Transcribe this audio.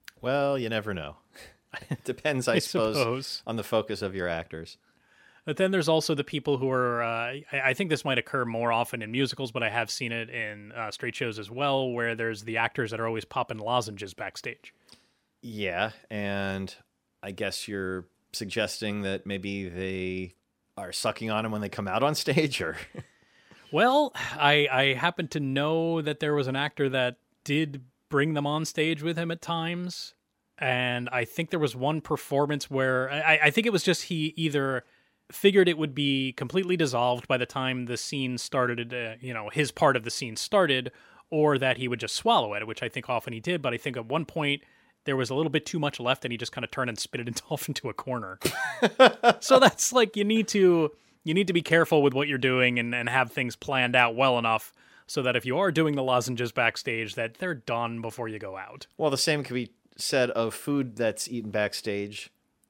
well you never know it depends I, I suppose on the focus of your actors but then there's also the people who are uh, i think this might occur more often in musicals but i have seen it in uh, straight shows as well where there's the actors that are always popping lozenges backstage yeah and i guess you're suggesting that maybe they are sucking on them when they come out on stage or well i, I happen to know that there was an actor that did bring them on stage with him at times and i think there was one performance where i, I think it was just he either figured it would be completely dissolved by the time the scene started uh, you know his part of the scene started or that he would just swallow it which i think often he did but i think at one point there was a little bit too much left and he just kind of turned and spit it off into a corner so that's like you need to you need to be careful with what you're doing and, and have things planned out well enough so that if you are doing the lozenges backstage that they're done before you go out well the same could be said of food that's eaten backstage